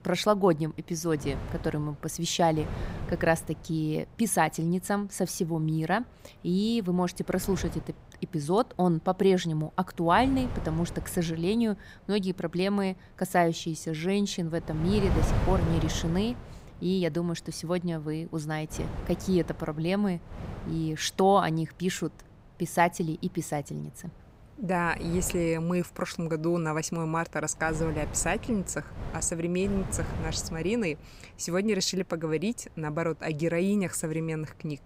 прошлогоднем эпизоде, который мы посвящали как раз-таки писательницам со всего мира. И вы можете прослушать этот эпизод. Он по-прежнему актуальный, потому что, к сожалению, многие проблемы, касающиеся женщин в этом мире, до сих пор не решены. И я думаю, что сегодня вы узнаете, какие это проблемы, и что о них пишут писатели и писательницы. Да, если мы в прошлом году на 8 марта рассказывали о писательницах, о современницах нашей с Мариной, сегодня решили поговорить, наоборот, о героинях современных книг.